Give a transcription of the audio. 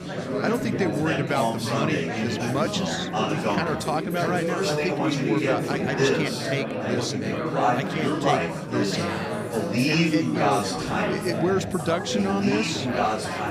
i don't think they worried about the money as much as we kind of are talking about right now. i think it was more about, i, I just can't take this anymore. i can't take this anymore. and, and you know, it, it where's production on this?